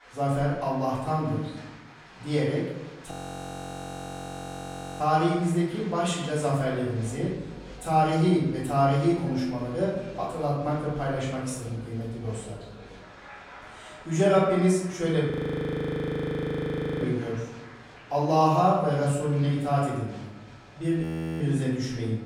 zafer Allah'tandır diyerek tarihimizdeki başlıca zaferlerimizi tarihi ve tarihi konuşmaları hatırlatmak ve paylaşmak istedim kıymetli dostlar. Yüce Rabbimiz şöyle buyuruyor. Allah'a ve Resulüne itaat edin. Birbirinize düşmeyin.